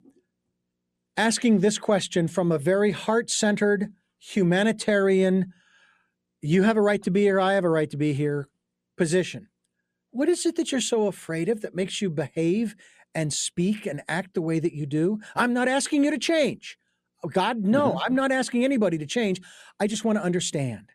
Asking this question from a very heart centered, humanitarian, you have a right to be here, I have a right to be here position. What is it that you're so afraid of that makes you behave and speak and act the way that you do? I'm not asking you to change. Oh, God, no, mm-hmm. I'm not asking anybody to change. I just want to understand